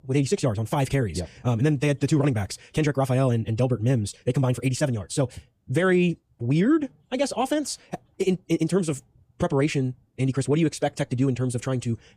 with 86 yards on five carries yeah. um, and then they had the two running backs kendrick raphael and, and delbert mims they combined for 87 yards so very weird i guess offense in, in, in terms of preparation andy chris what do you expect tech to do in terms of trying to